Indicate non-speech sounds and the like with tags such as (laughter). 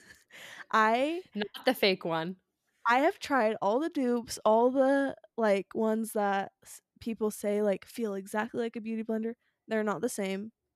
(laughs) I. Not the fake one. I have tried all the dupes, all the like ones that. People say, like, feel exactly like a beauty blender. They're not the same.